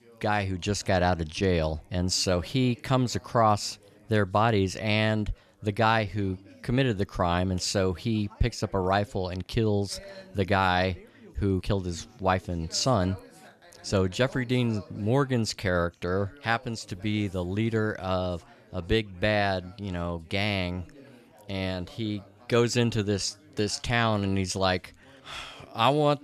guy who just got out of jail. And so he comes across their bodies and the guy who. Committed the crime, and so he picks up a rifle and kills the guy who killed his wife and son. So Jeffrey Dean Morgan's character happens to be the leader of a big bad, you know, gang, and he goes into this this town and he's like, "I